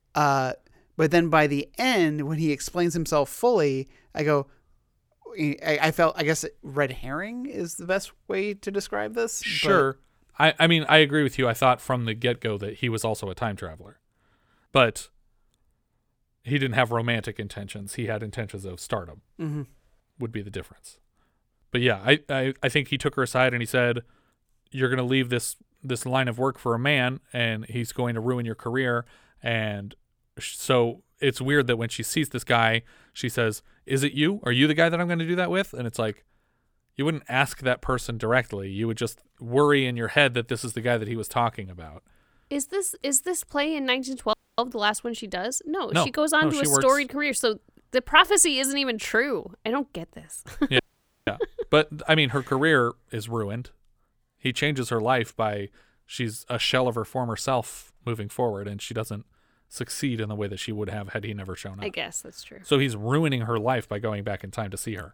but then by the end, when he explains himself fully, I go. I felt. I guess red herring is the best way to describe this. But. Sure, I. I mean, I agree with you. I thought from the get go that he was also a time traveler, but he didn't have romantic intentions. He had intentions of stardom, mm-hmm. would be the difference. But yeah, I, I. I. think he took her aside and he said, "You're going to leave this this line of work for a man, and he's going to ruin your career." And sh- so. It's weird that when she sees this guy, she says, "Is it you? Are you the guy that I'm going to do that with?" And it's like you wouldn't ask that person directly. You would just worry in your head that this is the guy that he was talking about. Is this is this play in 1912 the last one she does? No. no she goes on no, to a works. storied career. So the prophecy isn't even true. I don't get this. yeah. But I mean her career is ruined. He changes her life by she's a shell of her former self moving forward and she doesn't Succeed in the way that she would have had he never shown up. I guess that's true. So he's ruining her life by going back in time to see her.